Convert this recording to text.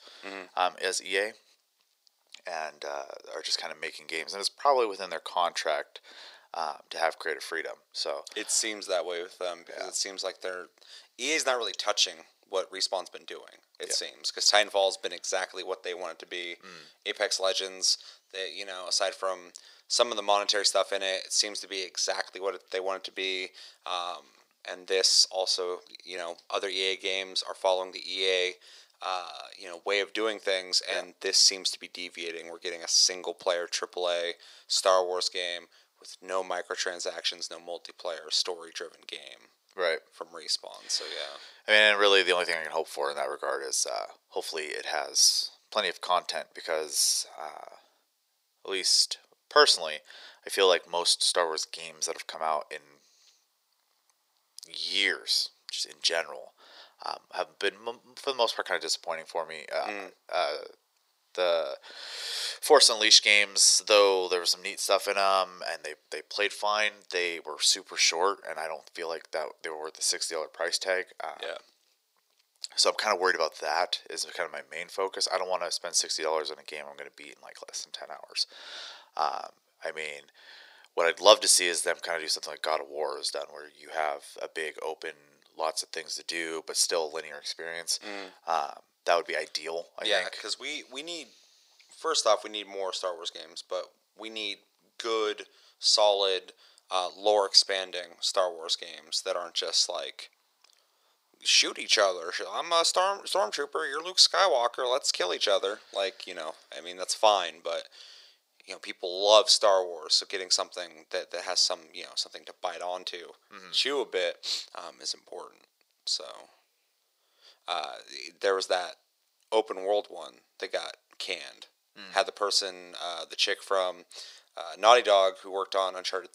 mm-hmm. um, as EA, and uh, are just kind of making games. And it's probably within their contract uh, to have creative freedom. So it seems that way with them because yeah. it seems like they're EA is not really touching what Respawn's been doing. It yeah. seems because Titanfall's been exactly what they wanted to be. Mm. Apex Legends that you know aside from some of the monetary stuff in it it seems to be exactly what it, they want it to be um, and this also you know other ea games are following the ea uh, you know way of doing things and yeah. this seems to be deviating we're getting a single player triple a star wars game with no microtransactions no multiplayer story driven game right from respawn so yeah i mean and really the only thing i can hope for in that regard is uh hopefully it has plenty of content because uh at least personally, I feel like most Star Wars games that have come out in years, just in general, um, have been m- for the most part kind of disappointing for me. Uh, mm. uh, the Force Unleashed games, though, there was some neat stuff in them, and they, they played fine. They were super short, and I don't feel like that they were worth the sixty dollars price tag. Um, yeah. So I'm kind of worried about that is kind of my main focus. I don't want to spend $60 on a game I'm going to beat in like less than 10 hours. Um, I mean, what I'd love to see is them kind of do something like God of War is done where you have a big open, lots of things to do, but still a linear experience. Mm. Um, that would be ideal, I yeah, think. Yeah, because we, we need, first off, we need more Star Wars games, but we need good, solid, uh, lore-expanding Star Wars games that aren't just like... Shoot each other. I'm a storm stormtrooper. You're Luke Skywalker. Let's kill each other. Like you know, I mean that's fine, but you know people love Star Wars. So getting something that that has some you know something to bite onto, mm-hmm. chew a bit, um, is important. So uh, there was that open world one that got canned. Mm. Had the person, uh, the chick from uh, Naughty Dog who worked on Uncharted